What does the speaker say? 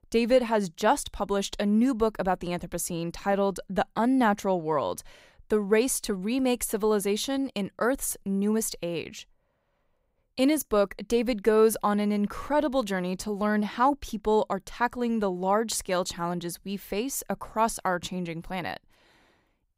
David has just published a new book about the Anthropocene titled The Unnatural World The Race to Remake Civilization in Earth's Newest Age. In his book, David goes on an incredible journey to learn how people are tackling the large scale challenges we face across our changing planet.